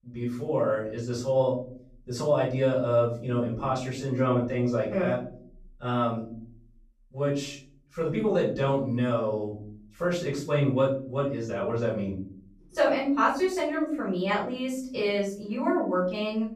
before is this whole this whole idea of you know imposter syndrome and things like yeah. that um which for the people that don't know first explain what what is that what does that mean so imposter syndrome for me at least is you are working